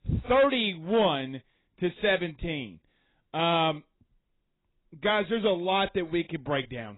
31 to 17. Um guys, there's a lot that we could break down